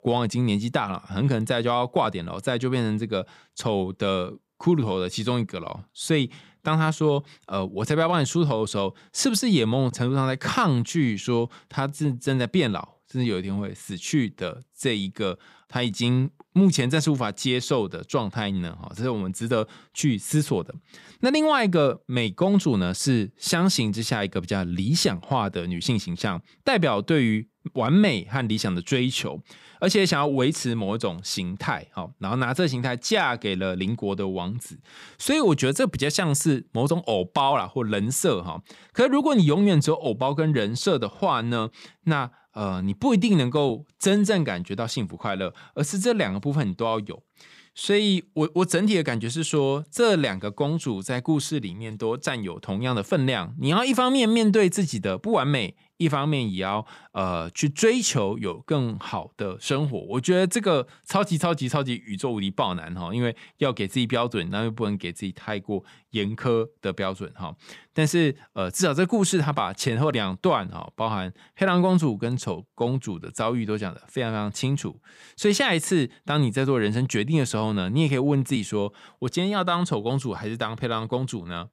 王已经年纪大了，很可能再就要挂点了，再就变成这个丑的骷髅头的其中一个了。所以，当他说“呃，我才不要帮你梳头”的时候，是不是也某种程度上在抗拒说他正正在变老，甚至有一天会死去的这一个他已经目前暂时无法接受的状态呢？哈，这是我们值得去思索的。那另外一个美公主呢，是相形之下一个比较理想化的女性形象，代表对于。完美和理想的追求，而且想要维持某一种形态，好，然后拿这形态嫁给了邻国的王子，所以我觉得这比较像是某种偶包啦或人设哈。可是如果你永远只有偶包跟人设的话呢，那呃你不一定能够真正感觉到幸福快乐，而是这两个部分你都要有。所以我我整体的感觉是说，这两个公主在故事里面都占有同样的分量。你要一方面面对自己的不完美。一方面也要呃去追求有更好的生活，我觉得这个超级超级超级宇宙无敌爆男哈，因为要给自己标准，那就不能给自己太过严苛的标准哈。但是呃，至少这故事它把前后两段哈，包含佩兰公主跟丑公主的遭遇都讲得非常非常清楚。所以下一次当你在做人生决定的时候呢，你也可以问自己说：我今天要当丑公主还是当佩兰公主呢？